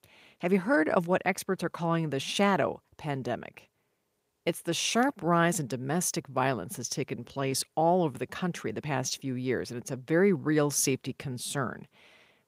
Have you heard of what experts are calling the shadow pandemic? It's the sharp rise in domestic violence that's taken place all over the country in the past few years, and it's a very real safety concern.